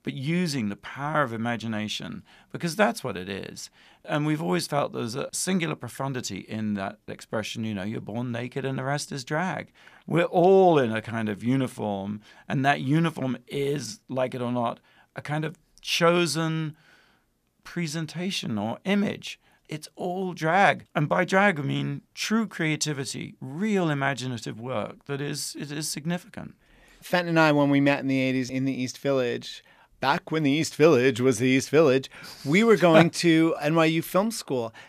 but using the power of imagination, because that's what it is. And we've always felt there's a singular profundity in that expression you know, you're born naked and the rest is drag. We're all in a kind of uniform, and that uniform is, like it or not, a kind of chosen presentation or image. It's all drag. And by drag, I mean true creativity, real imaginative work that is, it is significant. Fenton and I, when we met in the 80s in the East Village, back when the East Village was the East Village, we were going to NYU Film School.